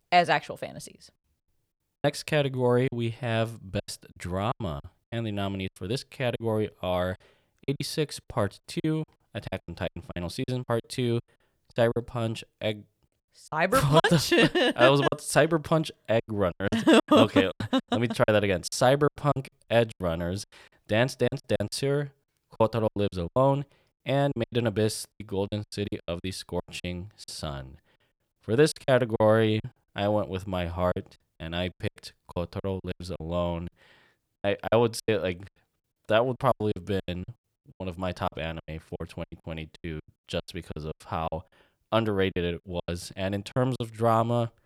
as actual fantasies. Next category, we have Best Drama. And the nominees for this category are eighty six part two attack on Titan final season part two cyberpunch egg cyberpunch the- I was about cyberpunch egg runners okay let me try that again Cyberpunk edge runners dance dance dancer Kotaro lives alone and made an abyss the golden city of the scorching sun for this category, I went with my heart and I picked kotaro lives alone i I would say like that would probably have been one of my top anime for twenty twenty two just because of how underrated it was. And in terms of drama,